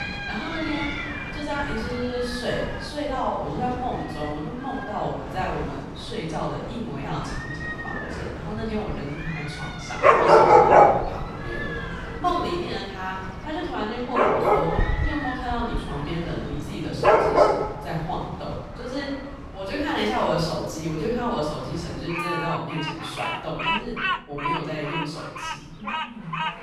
？然后那天。就这样一直睡睡睡到，我就在梦中，我就梦到我们在我们睡觉的一模一样的场景的房间。然后那天我人是躺在床上，然后我的手机摆在我的旁边。梦里面的他，他就突然间问我说：“你有没有看到你床边的你自己的手机绳在晃动？”就是我就看了一下我的手机，我就看到我的手机绳，就是真的在我面前甩动，但是我没有在用手机。嗯。